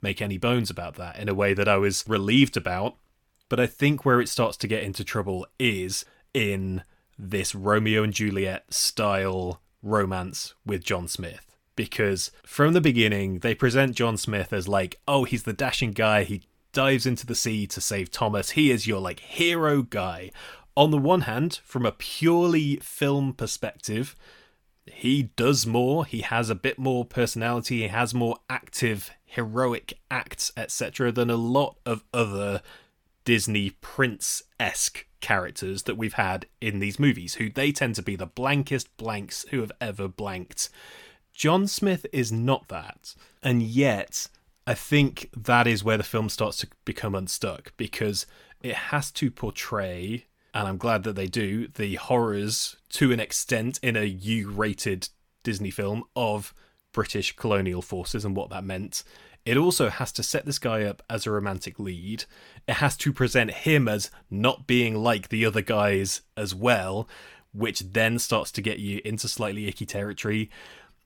make any bones about that in a way that I was relieved about. But I think where it starts to get into trouble is in this Romeo and Juliet style romance with John Smith. Because from the beginning, they present John Smith as like, oh, he's the dashing guy. He dives into the sea to save Thomas. He is your like hero guy. On the one hand, from a purely film perspective, he does more. He has a bit more personality. He has more active heroic acts, etc., than a lot of other Disney prince-esque characters that we've had in these movies, who they tend to be the blankest blanks who have ever blanked. John Smith is not that. And yet, I think that is where the film starts to become unstuck because it has to portray, and I'm glad that they do, the horrors to an extent in a U rated Disney film of British colonial forces and what that meant. It also has to set this guy up as a romantic lead. It has to present him as not being like the other guys as well, which then starts to get you into slightly icky territory.